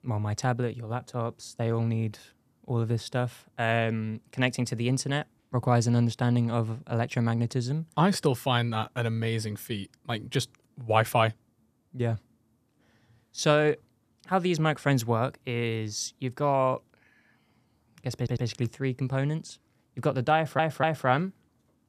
well, my tablet, your laptops, they all need all of this stuff. Um, connecting to the internet requires an understanding of electromagnetism. I still find that an amazing feat, like just Wi Fi. Yeah. So, how these microphones work is you've got. I guess basically, three components you've got the diaphragm,